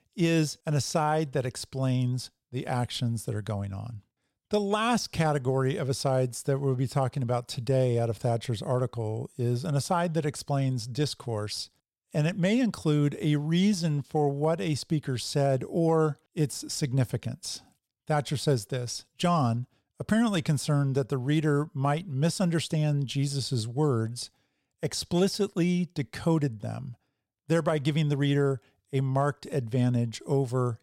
is an aside that explains the actions that are going on The last category of asides that we'll be talking about today out of Thatcher's article is an aside that explains discourse and it may include a reason for what a speaker said or its significance. Thatcher says this John, apparently concerned that the reader might misunderstand Jesus' words, explicitly decoded them, thereby giving the reader a marked advantage over